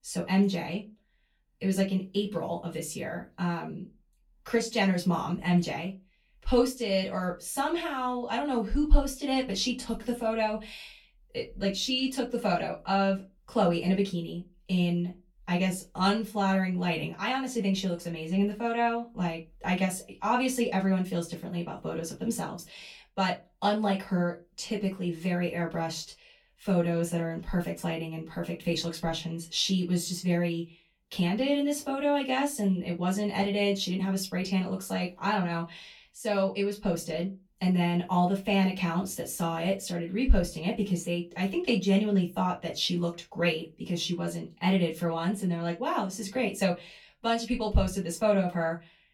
so mj it was like in april of this year um chris jenner's mom mj Posted or somehow, I don't know who posted it, but she took the photo. It, like she took the photo of Chloe in a bikini in, I guess, unflattering lighting. I honestly think she looks amazing in the photo. Like, I guess, obviously, everyone feels differently about photos of themselves. But unlike her typically very airbrushed photos that are in perfect lighting and perfect facial expressions, she was just very. Candid in this photo, I guess, and it wasn't edited. She didn't have a spray tan, it looks like. I don't know. So it was posted, and then all the fan accounts that saw it started reposting it because they, I think, they genuinely thought that she looked great because she wasn't edited for once. And they're like, wow, this is great. So a bunch of people posted this photo of her,